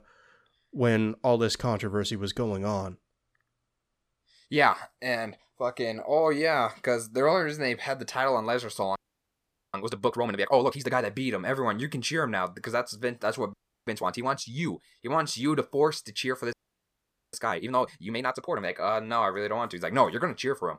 when all this controversy was going on. Yeah, and... Fucking oh yeah, because the only reason they had the title on Lesnar so long was to book Roman to be like, oh look, he's the guy that beat him. Everyone, you can cheer him now because that's Vince, that's what Vince wants. He wants you. He wants you to force to cheer for this guy, even though you may not support him. They're like, oh uh, no, I really don't want to. He's like, no, you're gonna cheer for him.